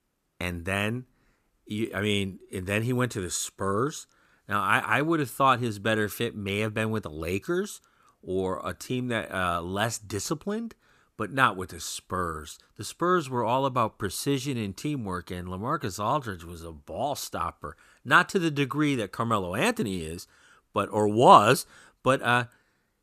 and then, I mean, and then he went to the Spurs. Now, I would have thought his better fit may have been with the Lakers or a team that uh, less disciplined, but not with the Spurs. The Spurs were all about precision and teamwork, and LaMarcus Aldridge was a ball stopper, not to the degree that Carmelo Anthony is, but or was. But